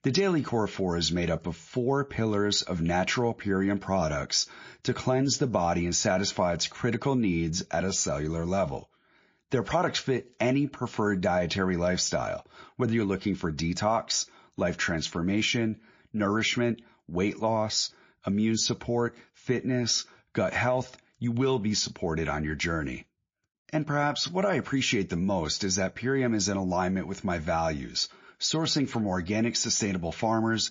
the Daily Core 4 is made up of four pillars of natural purium products to cleanse the body and satisfy its critical needs at a cellular level. Their products fit any preferred dietary lifestyle. Whether you're looking for detox, life transformation, nourishment, weight loss, immune support, fitness, gut health, you will be supported on your journey. And perhaps what I appreciate the most is that Purium is in alignment with my values, sourcing from organic, sustainable farmers,